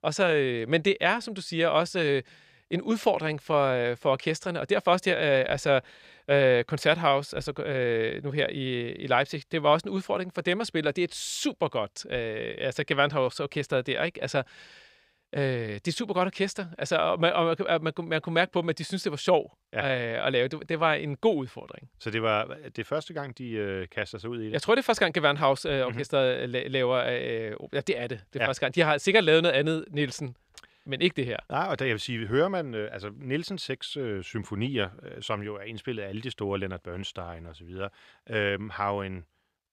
Og så, men det er, som du siger, også en udfordring for, for orkestrene, og derfor også det, altså, Concert house, altså nu her i, i Leipzig, det var også en udfordring for dem at spille, og det er et super godt, altså Gewandhaus Orkestret, det er ikke altså, Øh, det er super godt orkester, altså, og, man, og man, man, man kunne mærke på dem, at de synes det var sjovt ja. øh, at lave. Det, det var en god udfordring. Så det var det er første gang, de øh, kastede sig ud i det? Jeg den. tror, det er første gang, Gewerthaus øh, mm-hmm. Orkester laver... Øh, ja, det er det. Det er ja. første gang. De har sikkert lavet noget andet, Nielsen, men ikke det her. Nej, ja, og der, jeg vil sige, hører man... Øh, altså, Nielsens seks øh, symfonier, øh, som jo er indspillet af alle de store, Leonard Bernstein osv., øh, har jo en